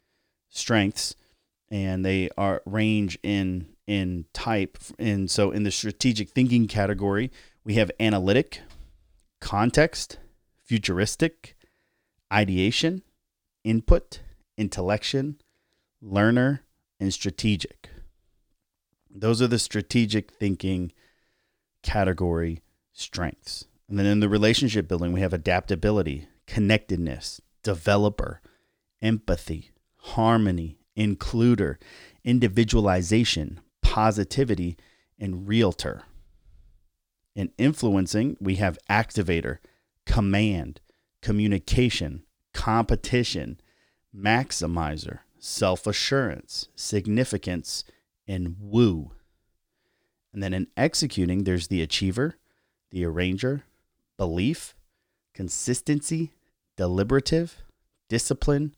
strengths and they are range in in type and so in the strategic thinking category we have analytic context futuristic ideation Input, intellection, learner, and strategic. Those are the strategic thinking category strengths. And then in the relationship building, we have adaptability, connectedness, developer, empathy, harmony, includer, individualization, positivity, and realtor. In influencing, we have activator, command, communication competition maximizer self-assurance significance and woo and then in executing there's the achiever the arranger belief consistency deliberative discipline